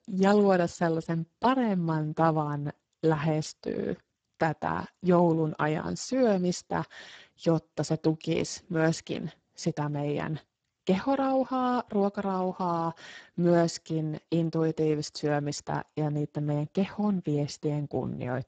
ja luoda sellaisen paremman tavan lähestyä tätä joulun ajan syömistä, jotta se tukisi myöskin sitä meidän kehorauhaa, ruokarauhaa, myöskin intuitiivista syömistä ja niiden meidän kehon viestien